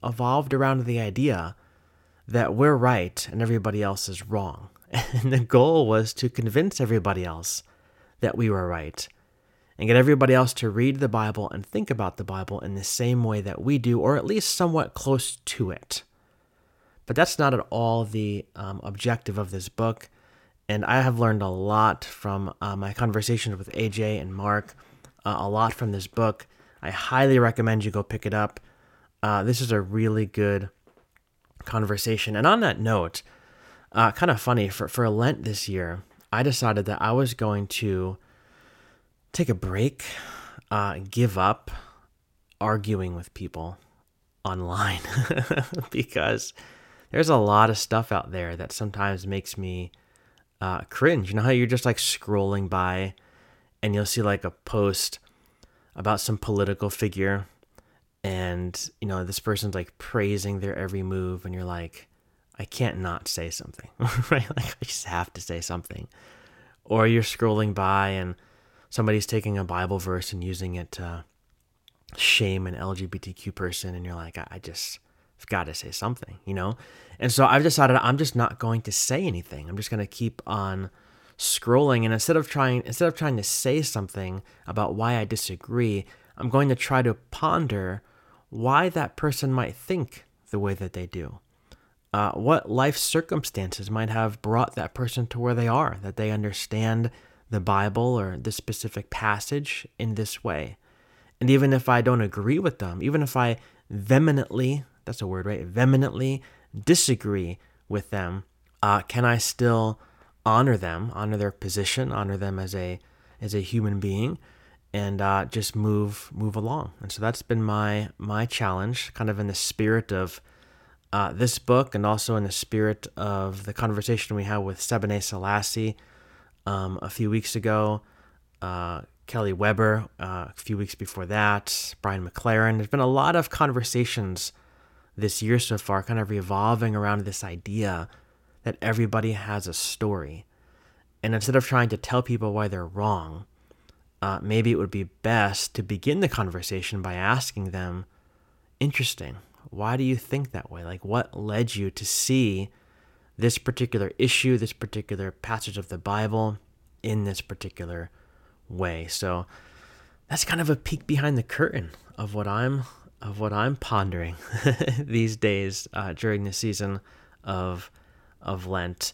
evolved around the idea that we're right and everybody else is wrong and the goal was to convince everybody else that we were right and get everybody else to read the bible and think about the bible in the same way that we do or at least somewhat close to it but that's not at all the um, objective of this book and i have learned a lot from uh, my conversations with aj and mark uh, a lot from this book i highly recommend you go pick it up uh, this is a really good Conversation and on that note, uh, kind of funny for for Lent this year, I decided that I was going to take a break, uh, give up arguing with people online because there's a lot of stuff out there that sometimes makes me uh, cringe. You know how you're just like scrolling by and you'll see like a post about some political figure and you know this person's like praising their every move and you're like i can't not say something right like i just have to say something or you're scrolling by and somebody's taking a bible verse and using it to shame an lgbtq person and you're like i, I just have got to say something you know and so i've decided i'm just not going to say anything i'm just going to keep on scrolling and instead of trying instead of trying to say something about why i disagree i'm going to try to ponder why that person might think the way that they do, uh, what life circumstances might have brought that person to where they are, that they understand the Bible or this specific passage in this way, and even if I don't agree with them, even if I vehemently—that's a word, right?—vehemently disagree with them, uh, can I still honor them, honor their position, honor them as a as a human being? and uh, just move, move along. And so that's been my, my challenge, kind of in the spirit of uh, this book and also in the spirit of the conversation we had with Sabine Selassie um, a few weeks ago, uh, Kelly Weber uh, a few weeks before that, Brian McLaren. There's been a lot of conversations this year so far kind of revolving around this idea that everybody has a story. And instead of trying to tell people why they're wrong, uh, maybe it would be best to begin the conversation by asking them. Interesting. Why do you think that way? Like, what led you to see this particular issue, this particular passage of the Bible, in this particular way? So that's kind of a peek behind the curtain of what I'm of what I'm pondering these days uh, during the season of of Lent.